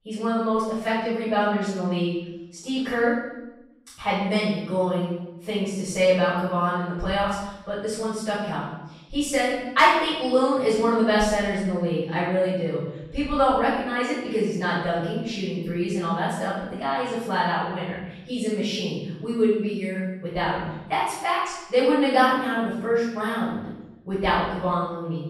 He's one of the most effective rebounders in the league. Steve Kerr had many glowing things to say about Kavon in the playoffs, but this one stuck out. He said, I think Loon is one of the best centers in the league. I really do. People don't recognize it because he's not dunking, shooting threes and all that stuff, but the guy is a flat out winner. He's a machine. We wouldn't be here without him. That's facts. They wouldn't have gotten out of the first round without Kavon Looney